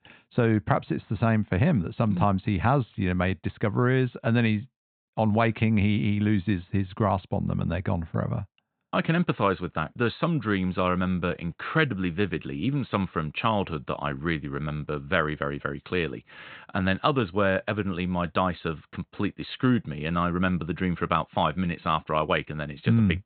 So perhaps it's the same for him that sometimes he has, you know, made discoveries, and then he's on waking, he, he loses his grasp on them, and they're gone forever. I can empathize with that. There's some dreams I remember incredibly vividly, even some from childhood that I really remember very, very, very clearly. And then others where evidently my dice have completely screwed me and I remember the dream for about five minutes after I wake and then it's just mm. a big